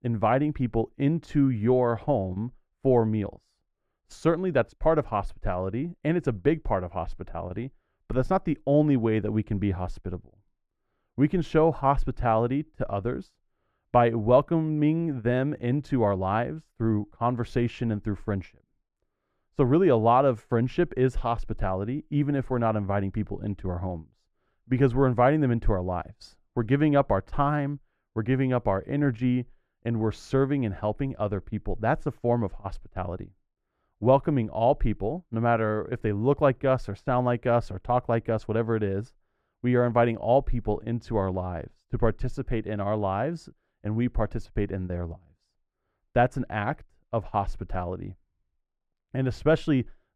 inviting people into your home for meals. Certainly, that's part of hospitality, and it's a big part of hospitality, but that's not the only way that we can be hospitable. We can show hospitality to others by welcoming them into our lives through conversation and through friendship. So, really, a lot of friendship is hospitality, even if we're not inviting people into our homes, because we're inviting them into our lives. We're giving up our time, we're giving up our energy, and we're serving and helping other people. That's a form of hospitality welcoming all people no matter if they look like us or sound like us or talk like us whatever it is we are inviting all people into our lives to participate in our lives and we participate in their lives that's an act of hospitality and especially